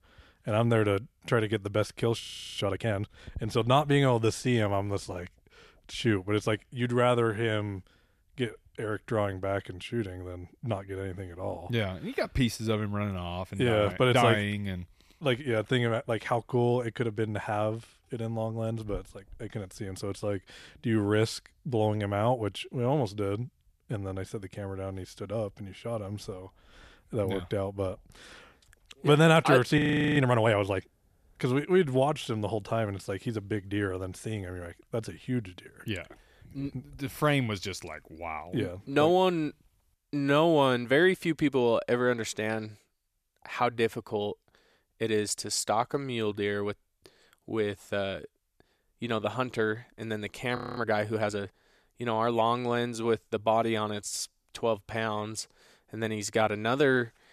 and I'm there to try to get the best kill shot I can. And so not being able to see him, I'm just like shoot, but it's like you'd rather him eric drawing back and shooting then not get anything at all yeah and he got pieces of him running off and yeah dying, but it's dying like, and- like yeah thinking about like how cool it could have been to have it in long lens but it's like i couldn't see him so it's like do you risk blowing him out which we almost did and then i set the camera down and he stood up and he shot him so that worked yeah. out but but yeah. then after I, seeing him run away i was like because we, we'd watched him the whole time and it's like he's a big deer and then seeing him you're like that's a huge deer yeah the frame was just like wow yeah. no like, one no one very few people will ever understand how difficult it is to stalk a mule deer with with uh you know the hunter and then the camera guy who has a you know our long lens with the body on its 12 pounds and then he's got another